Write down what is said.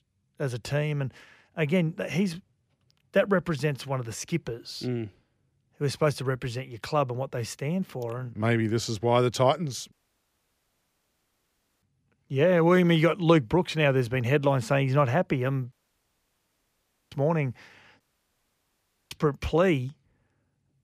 as a team, and again he's that represents one of the skippers mm. who is supposed to represent your club and what they stand for and maybe this is why the titans yeah well you, mean you got luke brooks now there's been headlines saying he's not happy and morning desperate plea